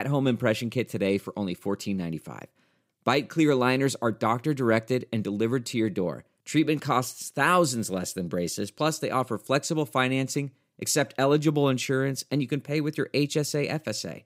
impression kit today for only $14.95 bite clear aligners are doctor directed and delivered to your door treatment costs thousands less than braces plus they offer flexible financing accept eligible insurance and you can pay with your hsa fsa